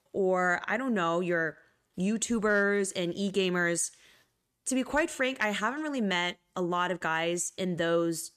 or I don't know, your YouTubers and e-gamers. To be quite frank, I haven't really met a lot of guys in those